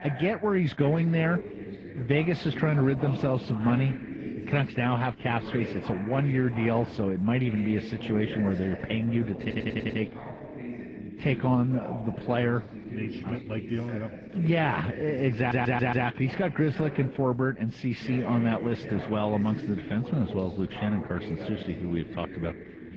I get where he's going there. Vegas is trying to rid themselves of money. The Canucks now have cap space. It's a one year deal, so it might even be a situation where they're paying you to take take on the player. Nate Schmidt like uh, deal. Yeah. Yeah, exactly. He's got Grizzlick and Forbert and CC on that list as well, amongst the defensemen, as well as Luke Shannon, Carson Susie, who we have talked about